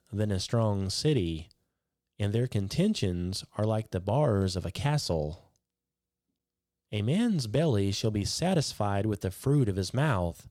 than a strong city, and their contentions are like the bars of a castle. A man's belly shall be satisfied with the fruit of his mouth,